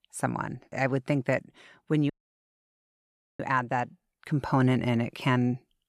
someone. I would think that when you add that component in, it can